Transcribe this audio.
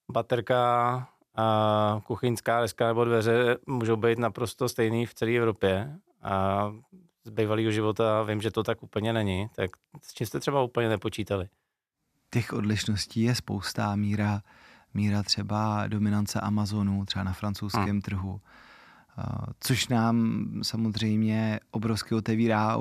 baterka a kuchyňská deska nebo dveře můžou být naprosto stejný v celé Evropě a z bývalého života a vím, že to tak úplně není, tak s čím jste třeba úplně nepočítali? Těch odlišností je spousta míra, míra třeba dominance Amazonu třeba na francouzském a. trhu, což nám samozřejmě obrovsky otevírá